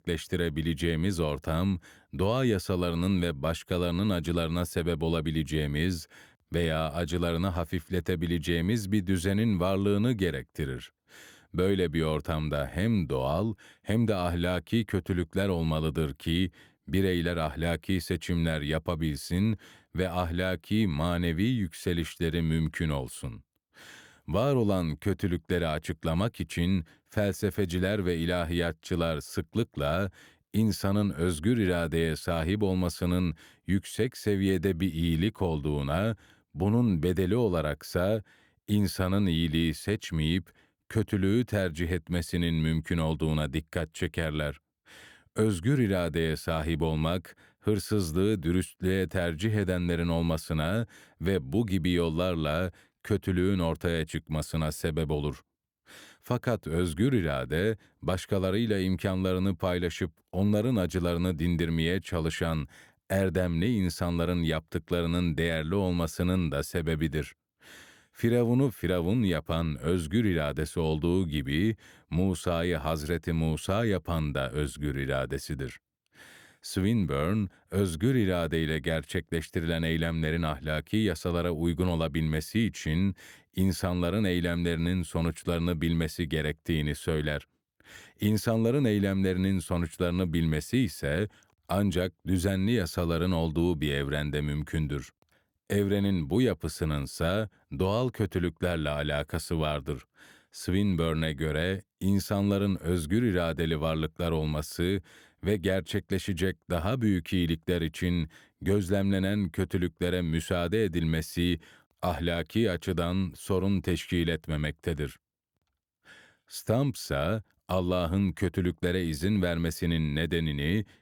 ortam, doğa yasalarının ve başkalarının acılarına sebep olabileceğimiz veya acılarını hafifletebileceğimiz bir düzenin varlığını gerektirir. Böyle bir ortamda hem doğal hem de ahlaki kötülükler olmalıdır ki bireyler ahlaki seçimler yapabilsin ve ahlaki manevi yükselişleri mümkün olsun. Var olan kötülükleri açıklamak için felsefeciler ve ilahiyatçılar sıklıkla insanın özgür iradeye sahip olmasının yüksek seviyede bir iyilik olduğuna, bunun bedeli olaraksa insanın iyiliği seçmeyip kötülüğü tercih etmesinin mümkün olduğuna dikkat çekerler. Özgür iradeye sahip olmak, hırsızlığı dürüstlüğe tercih edenlerin olmasına ve bu gibi yollarla kötülüğün ortaya çıkmasına sebep olur fakat özgür irade başkalarıyla imkanlarını paylaşıp onların acılarını dindirmeye çalışan erdemli insanların yaptıklarının değerli olmasının da sebebidir firavunu firavun yapan özgür iradesi olduğu gibi Musa'yı Hazreti Musa yapan da özgür iradesidir Swinburne, özgür irade ile gerçekleştirilen eylemlerin ahlaki yasalara uygun olabilmesi için insanların eylemlerinin sonuçlarını bilmesi gerektiğini söyler. İnsanların eylemlerinin sonuçlarını bilmesi ise ancak düzenli yasaların olduğu bir evrende mümkündür. Evrenin bu yapısınınsa doğal kötülüklerle alakası vardır. Swinburne'e göre insanların özgür iradeli varlıklar olması, ve gerçekleşecek daha büyük iyilikler için gözlemlenen kötülüklere müsaade edilmesi ahlaki açıdan sorun teşkil etmemektedir. Stamps ise Allah'ın kötülüklere izin vermesinin nedenini